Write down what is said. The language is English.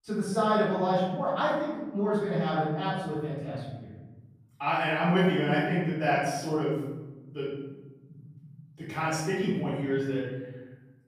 to the side of Elijah Moore. I think Moore's going to have an absolutely fantastic year, I, and I'm with you. And I think that that's sort of the the kind of sticking point here is that